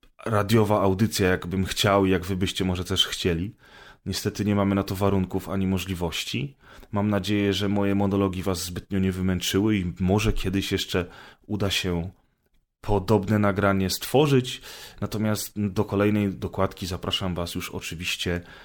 radiowa audycja, jakbym chciał i jak Wy byście może też chcieli. Niestety nie mamy na to warunków ani możliwości. Mam nadzieję, że moje monologi Was zbytnio nie wymęczyły i może kiedyś jeszcze uda się podobne nagranie stworzyć. Natomiast do kolejnej dokładki zapraszam Was już oczywiście